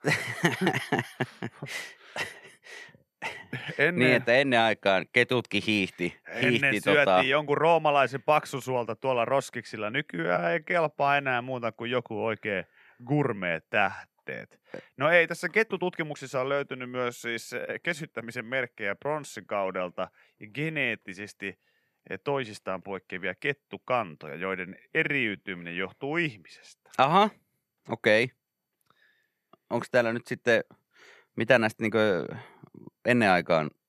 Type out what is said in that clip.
Niin että ennen aikaan ketutkin hiihti. hiihti ennen tota... syötiin jonkun roomalaisen paksusuolta tuolla roskiksilla. Nykyään ei kelpaa enää muuta kuin joku oikein. Gurmeet tähteet. No ei, tässä kettututkimuksissa on löytynyt myös siis kesyttämisen merkkejä pronssikaudelta ja geneettisesti toisistaan poikkeavia kettukantoja, joiden eriytyminen johtuu ihmisestä. Aha, okei. Okay. Onko täällä nyt sitten, mitä näistä niin ennenaikaan